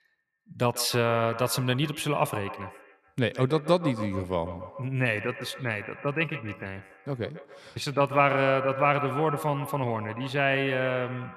dat ze, dat ze hem er niet op zullen afrekenen. Nee, oh, dat, dat niet in ieder geval. Nee, dat, is, nee, dat, dat denk ik niet. Nee. Oké. Okay. Dus dat, waren, dat waren de woorden van, van Horner die zei, um,